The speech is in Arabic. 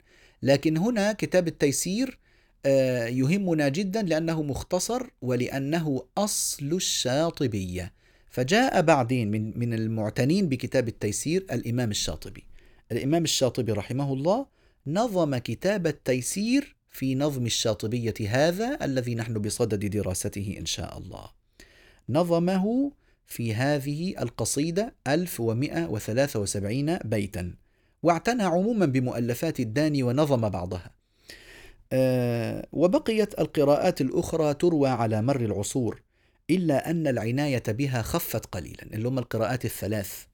لكن هنا كتاب التيسير يهمنا جدا لانه مختصر ولانه اصل الشاطبيه فجاء بعدين من من المعتنين بكتاب التيسير الامام الشاطبي. الامام الشاطبي رحمه الله نظم كتاب التيسير في نظم الشاطبيه هذا الذي نحن بصدد دراسته ان شاء الله. نظمه في هذه القصيده 1173 بيتا، واعتنى عموما بمؤلفات الداني ونظم بعضها. وبقيت القراءات الاخرى تروى على مر العصور. إلا أن العناية بها خفت قليلا، اللي هم القراءات الثلاث